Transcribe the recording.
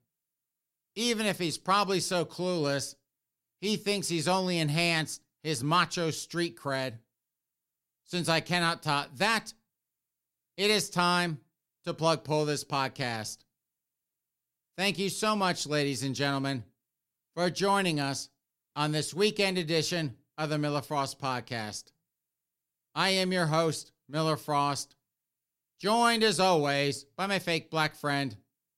even if he's probably so clueless he thinks he's only enhanced his macho street cred. Since I cannot talk that, it is time to plug pull this podcast. Thank you so much, ladies and gentlemen, for joining us on this weekend edition of the Miller Frost Podcast. I am your host, Miller Frost. Joined as always by my fake black friend,